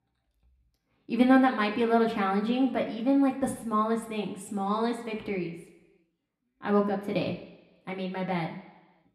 Even though that might be a little challenging, but even like the smallest things, smallest victories. I woke up today. I made my bed.